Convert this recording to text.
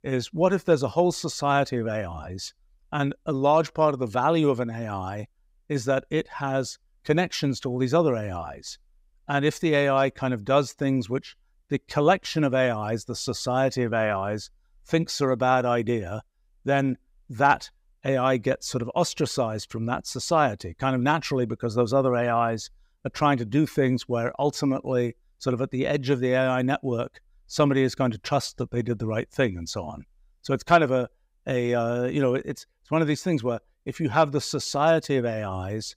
is what if there's a whole society of AIs, and a large part of the value of an AI is that it has connections to all these other AIs? And if the AI kind of does things which the collection of AIs, the society of AIs, thinks are a bad idea, then that AI gets sort of ostracized from that society, kind of naturally, because those other AIs are trying to do things where ultimately, sort of at the edge of the AI network, somebody is going to trust that they did the right thing and so on. So it's kind of a, a uh, you know, it's, it's one of these things where if you have the society of AIs,